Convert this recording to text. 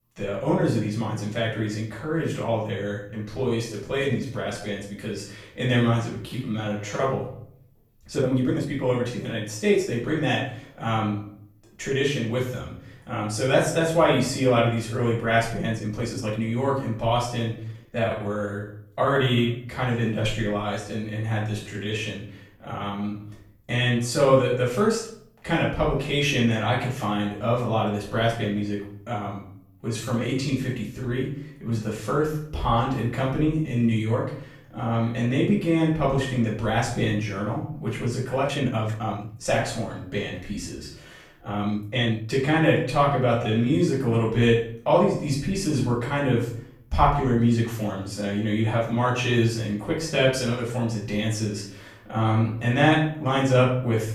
the owners of these mines and factories encouraged all their employees to play in these brass bands because, in their minds, it would keep them out of trouble. So, then when you bring those people over to the United States, they bring that um, tradition with them. Um, so, that's that's why you see a lot of these early brass bands in places like New York and Boston that were already kind of industrialized and, and had this tradition. Um, and so, the, the first kind of publication that I could find of a lot of this brass band music um, was from 1853, it was the Firth, Pond and Company in New York. Um, and they began publishing the Brass Band Journal, which was a collection of um, saxhorn band pieces. Um, and to kind of talk about the music a little bit, all these, these pieces were kind of popular music forms. Uh, you know, you'd have marches and quick steps and other forms of dances. Um, and that lines up with.